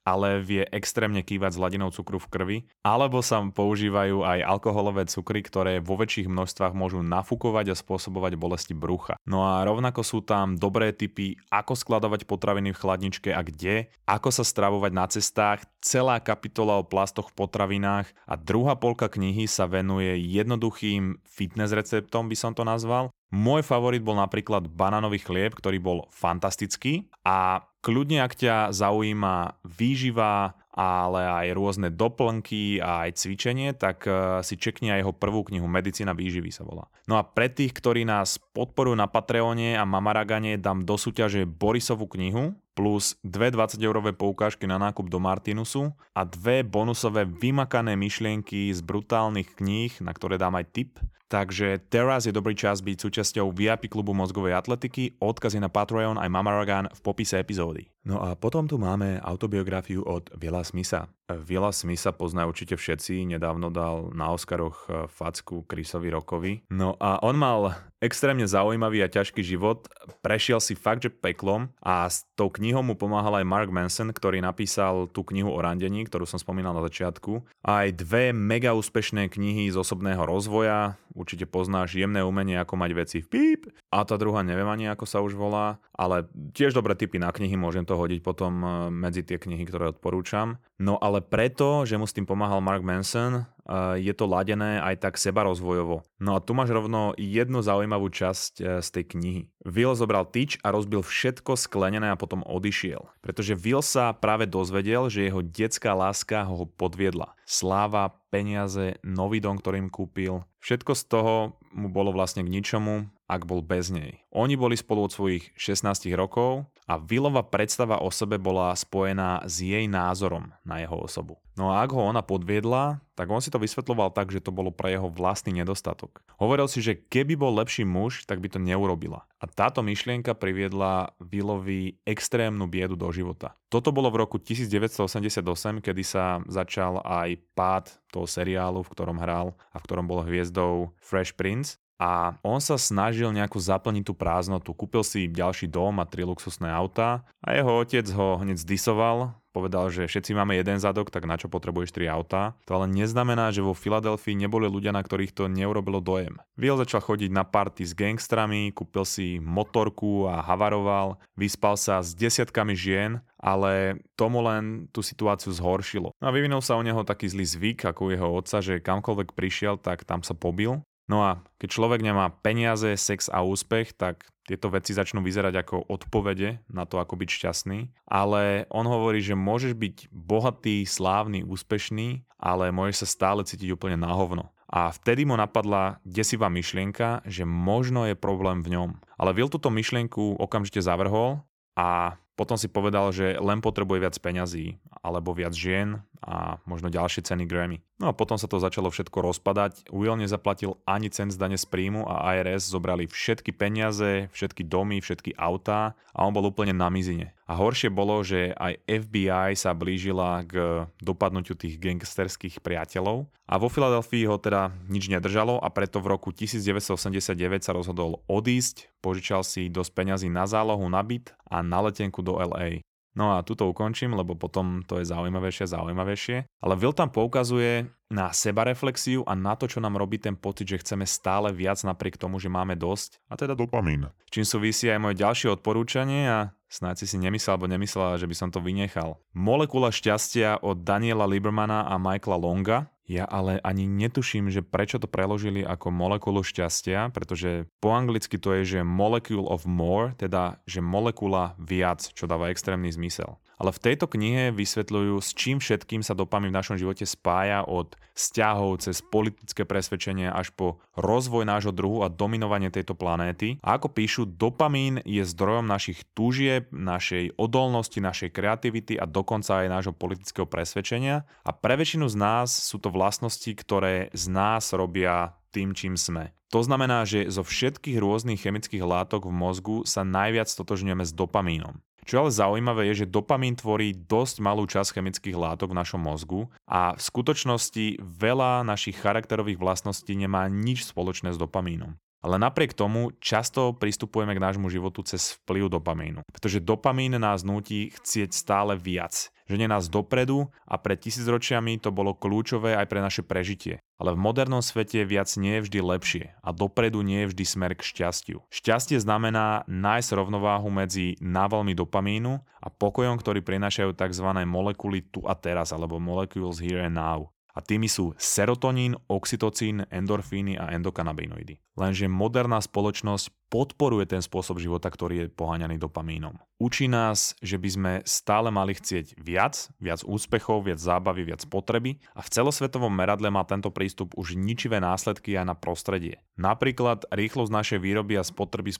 ale vie extrémne kývať s hladinou cukru v krvi, alebo sa používajú aj alkoholové cukry, ktoré vo väčších množstvách môžu nafúkovať a spôsobovať bolesti brucha. No a rovnako sú tam dobré typy, ako skladovať potraviny v chladničke a kde, ako sa stravovať na cestách, celá kapitola o plastoch v potravinách a druhá polka knihy sa venuje jednoduchým fitness recept- receptom by som to nazval. Môj favorit bol napríklad banánový chlieb, ktorý bol fantastický a kľudne ak ťa zaujíma výživa, ale aj rôzne doplnky a aj cvičenie, tak si čekni aj jeho prvú knihu Medicina výživy sa volá. No a pre tých, ktorí nás podporujú na Patreone a Mamaragane, dám do súťaže Borisovú knihu, plus dve 20-eurové poukážky na nákup do Martinusu a dve bonusové vymakané myšlienky z brutálnych kníh, na ktoré dám aj tip. Takže teraz je dobrý čas byť súčasťou VIP klubu mozgovej atletiky. Odkazy na Patreon aj Mamaragan v popise epizódy. No a potom tu máme autobiografiu od Vela Smisa. Vila Smy sa poznajú určite všetci, nedávno dal na Oscaroch facku Chrisovi Rokovi. No a on mal extrémne zaujímavý a ťažký život, prešiel si fakt, že peklom a s tou knihou mu pomáhal aj Mark Manson, ktorý napísal tú knihu o randení, ktorú som spomínal na začiatku. A aj dve mega úspešné knihy z osobného rozvoja, určite poznáš jemné umenie, ako mať veci v píp a tá druhá neviem ani, ako sa už volá, ale tiež dobré typy na knihy, môžem to hodiť potom medzi tie knihy, ktoré odporúčam. No a ale preto, že mu s tým pomáhal Mark Manson, je to ladené aj tak sebarozvojovo. No a tu máš rovno jednu zaujímavú časť z tej knihy. Will zobral tyč a rozbil všetko sklenené a potom odišiel. Pretože Will sa práve dozvedel, že jeho detská láska ho podviedla. Sláva, peniaze, nový dom, ktorým kúpil. Všetko z toho mu bolo vlastne k ničomu, ak bol bez nej. Oni boli spolu od svojich 16 rokov, a Willova predstava o sebe bola spojená s jej názorom na jeho osobu. No a ak ho ona podviedla, tak on si to vysvetloval tak, že to bolo pre jeho vlastný nedostatok. Hovoril si, že keby bol lepší muž, tak by to neurobila. A táto myšlienka priviedla Willovi extrémnu biedu do života. Toto bolo v roku 1988, kedy sa začal aj pád toho seriálu, v ktorom hral a v ktorom bol hviezdou Fresh Prince a on sa snažil nejakú zaplniť tú prázdnotu. Kúpil si ďalší dom a tri luxusné autá a jeho otec ho hneď zdisoval. Povedal, že všetci máme jeden zadok, tak na čo potrebuješ tri autá. To ale neznamená, že vo Filadelfii neboli ľudia, na ktorých to neurobilo dojem. Viel začal chodiť na party s gangstrami, kúpil si motorku a havaroval, vyspal sa s desiatkami žien, ale tomu len tú situáciu zhoršilo. a vyvinul sa u neho taký zlý zvyk, ako u jeho otca, že kamkoľvek prišiel, tak tam sa pobil. No a keď človek nemá peniaze, sex a úspech, tak tieto veci začnú vyzerať ako odpovede na to, ako byť šťastný. Ale on hovorí, že môžeš byť bohatý, slávny, úspešný, ale môžeš sa stále cítiť úplne na hovno. A vtedy mu napadla desivá myšlienka, že možno je problém v ňom. Ale Will túto myšlienku okamžite zavrhol a potom si povedal, že len potrebuje viac peňazí, alebo viac žien a možno ďalšie ceny Grammy. No a potom sa to začalo všetko rozpadať. Will nezaplatil ani cen z dane z príjmu a IRS zobrali všetky peniaze, všetky domy, všetky autá a on bol úplne na mizine. A horšie bolo, že aj FBI sa blížila k dopadnutiu tých gangsterských priateľov a vo Filadelfii ho teda nič nedržalo a preto v roku 1989 sa rozhodol odísť, požičal si dosť peňazí na zálohu na byt a na letenku do LA. No a tu to ukončím, lebo potom to je zaujímavejšie, zaujímavejšie. Ale Will tam poukazuje na sebareflexiu a na to, čo nám robí ten pocit, že chceme stále viac, napriek tomu, že máme dosť. A teda dopamín. Čím súvisí aj moje ďalšie odporúčanie a snáď si si nemyslel, alebo nemyslela, že by som to vynechal. Molekula šťastia od Daniela Liebermana a Michaela Longa. Ja ale ani netuším, že prečo to preložili ako molekulu šťastia, pretože po anglicky to je, že molecule of more, teda že molekula viac, čo dáva extrémny zmysel. Ale v tejto knihe vysvetľujú, s čím všetkým sa dopamín v našom živote spája od vzťahov cez politické presvedčenie až po rozvoj nášho druhu a dominovanie tejto planéty. A ako píšu, dopamín je zdrojom našich túžieb, našej odolnosti, našej kreativity a dokonca aj nášho politického presvedčenia. A pre väčšinu z nás sú to vlastnosti, ktoré z nás robia tým, čím sme. To znamená, že zo všetkých rôznych chemických látok v mozgu sa najviac stotožňujeme s dopamínom. Čo ale zaujímavé je, že dopamín tvorí dosť malú časť chemických látok v našom mozgu a v skutočnosti veľa našich charakterových vlastností nemá nič spoločné s dopamínom. Ale napriek tomu často pristupujeme k nášmu životu cez vplyv dopamínu. Pretože dopamín nás nutí chcieť stále viac že nie nás dopredu a pred tisícročiami to bolo kľúčové aj pre naše prežitie. Ale v modernom svete viac nie je vždy lepšie a dopredu nie je vždy smer k šťastiu. Šťastie znamená nájsť rovnováhu medzi návalmi dopamínu a pokojom, ktorý prinašajú tzv. molekuly tu a teraz, alebo molecules here and now. A tými sú serotonín, oxytocín, endorfíny a endokanabinoidy. Lenže moderná spoločnosť podporuje ten spôsob života, ktorý je poháňaný dopamínom. Učí nás, že by sme stále mali chcieť viac, viac úspechov, viac zábavy, viac potreby a v celosvetovom meradle má tento prístup už ničivé následky aj na prostredie. Napríklad rýchlosť našej výroby a spotreby